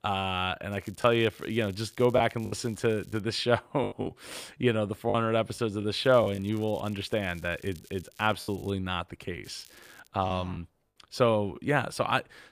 and i can tell you if you know just go back and listen to, to the show you know the 400 episodes of the show and you will understand that it, it's absolutely not the case um, so yeah, so I,